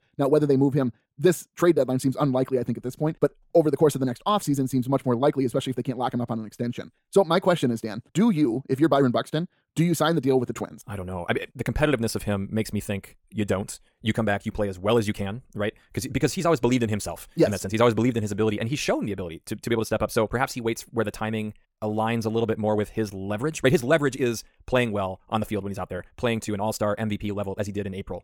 Now, whether they move him this trade deadline seems unlikely I think at this point, but over the course of the next offseason seems much more likely especially if they can't lock him up on an extension. So my question is Dan, do you if you're Byron Buxton, do you sign the deal with the Twins? I don't know. I the competitiveness of him makes me think you don't. You come back, you play as well as you can, right? Cuz he's always believed in himself yes. in that sense. He's always believed in his ability and he's shown the ability to to be able to step up. So perhaps he waits where the timing aligns a little bit more with his leverage, right? His leverage is playing well on the field when he's out there, playing to an all-star MVP level as he did in April.